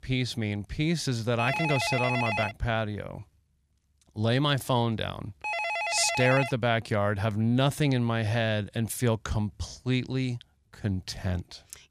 peace mean? Peace is that I can go sit out on my back patio, lay my phone down, stare at the backyard, have nothing in my head, and feel completely content.